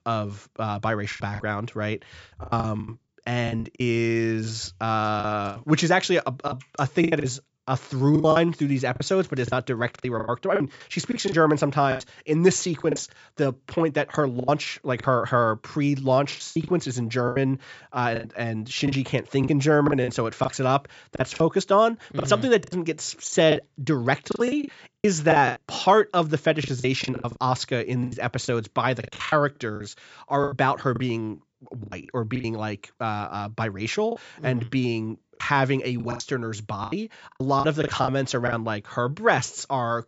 of uh, biracial background right um and is uh which is actually a a, a thing that is a through line through these episodes but is not directly remarked I mean, she speaks in German sometimes. In this sequence, the point that her launch, like her her pre-launch sequence is in German uh, and and Shinji can't think in German and so it fucks it up. That's focused on. But mm-hmm. something that doesn't get said directly is that part of the fetishization of Oscar in these episodes by the characters are about her being White or being like uh, uh, biracial mm-hmm. and being having a Westerner's body, a lot of the comments around like her breasts are